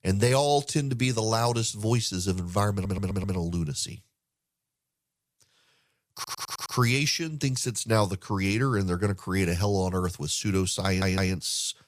And they all tend to be the loudest voices of environmental lunacy. Creation thinks it's now the creator, and they're going to create a hell on earth with pseudoscience,